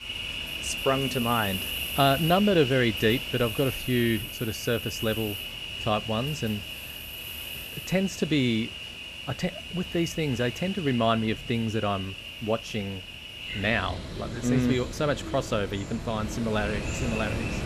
sprung to mind? Uh, none that are very deep, but I've got a few sort of surface level type ones, and it tends to be I te- with these things. They tend to remind me of things that I'm watching. Now, like there seems mm. to be so much crossover, you can find similarity, similarities